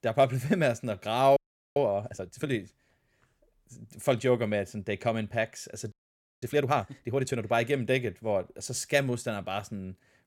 er bare bliver ved med sådan at grave og altså selvfølgelig folk joker med, at sådan, kommer come in packs. Altså, det flere du har, det hurtigt tynder du bare igennem dækket, hvor så skal modstanderen bare sådan